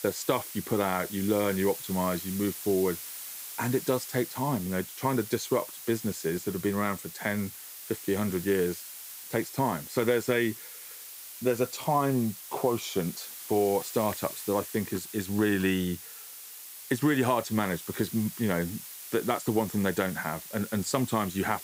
There's stuff you put out, you learn, you optimize, you move forward and it does take time you know trying to disrupt businesses that have been around for 10 50 100 years takes time so there's a there's a time quotient for startups that i think is is really it's really hard to manage because you know that's the one thing they don't have and and sometimes you